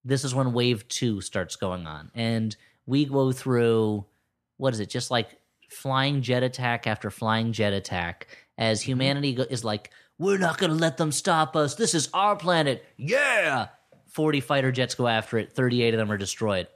this is when wave 2 starts going on and we go through what is it just like flying jet attack after flying jet attack as humanity go- is like we're not going to let them stop us this is our planet yeah 40 fighter jets go after it 38 of them are destroyed